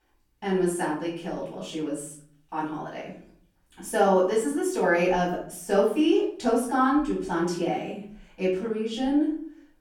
and was sadly killed while she was on holiday so this is the story of sophie toscan du a parisian